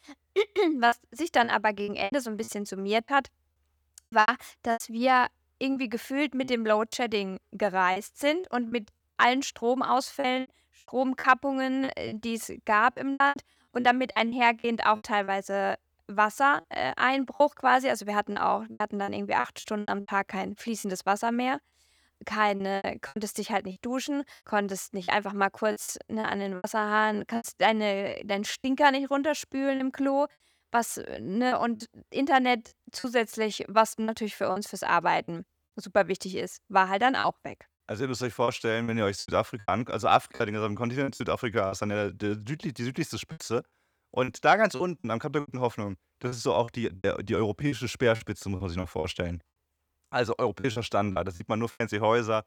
Was sich dann aber gegen Ende so ein bisschen summiert hat, war, dass wir irgendwie gefühlt mit dem Loadshedding gereist sind und mit allen Stromausfällen, Stromkappungen, die es gab im Land und damit einhergehend auch teilweise Wassereinbruch quasi. Also, wir hatten auch, wir hatten dann irgendwie acht Stunden am Tag kein fließendes Wasser mehr. Keine, konntest dich halt nicht duschen, konntest nicht einfach mal kurz ne, an den Wasserhahn, kannst deine, deinen Stinker nicht runterspülen im Klo. Was, ne, und Internet zusätzlich, was natürlich für uns fürs Arbeiten super wichtig ist, war halt dann auch weg. Also, ihr müsst euch vorstellen, wenn ihr euch Südafrika an- also Afrika, den gesamten Kontinent Südafrika, ist dann ja die südlichste Spitze. Und da ganz unten am Kap der guten Hoffnung, das ist so auch die, der, die europäische Speerspitze, muss man sich noch vorstellen. Also europäischer Standard, da sieht man nur fancy Häuser,